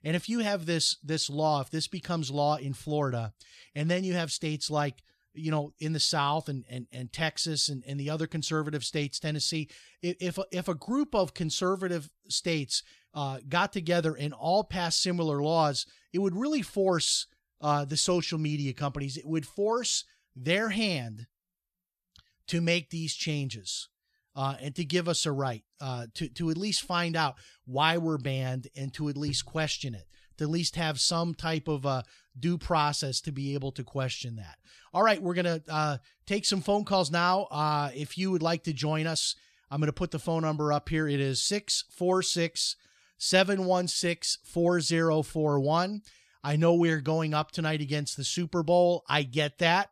and if you have this this law if this becomes law in florida and then you have states like you know, in the South and, and, and Texas and, and the other conservative states, Tennessee, if, if a group of conservative states uh, got together and all passed similar laws, it would really force uh, the social media companies, it would force their hand to make these changes uh, and to give us a right uh, to, to at least find out why we're banned and to at least question it. To at least have some type of a uh, due process to be able to question that. All right, we're going to uh, take some phone calls now. Uh, if you would like to join us, I'm going to put the phone number up here. It is 646 716 4041. I know we're going up tonight against the Super Bowl. I get that.